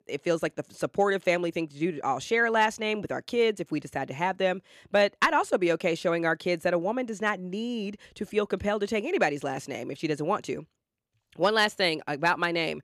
it feels like the supportive family thing to do to all share a last name with our kids if we decide to have them. But I'd also be okay showing our kids that a woman does not need to feel compelled to take anybody's last name if she doesn't want to. One last thing about my name,